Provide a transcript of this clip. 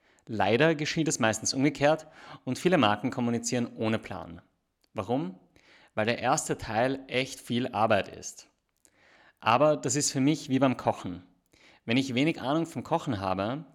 Leider geschieht es meistens umgekehrt und viele Marken kommunizieren ohne Plan. Warum? Weil der erste Teil echt viel Arbeit ist. Aber das ist für mich wie beim Kochen. Wenn ich wenig Ahnung vom Kochen habe,